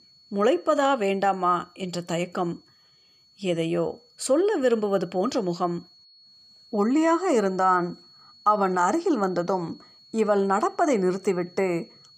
முளைப்பதா வேண்டாமா என்ற தயக்கம் எதையோ சொல்ல விரும்புவது போன்ற முகம் ஒல்லியாக இருந்தான் அவன் அருகில் வந்ததும் இவள் நடப்பதை நிறுத்திவிட்டு